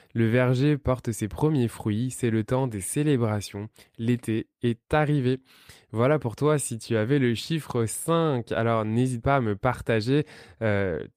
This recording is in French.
Le verger porte ses premiers fruits, c'est le temps des célébrations. L'été est arrivé. Voilà pour toi si tu avais le chiffre 5. Alors n'hésite pas à me partager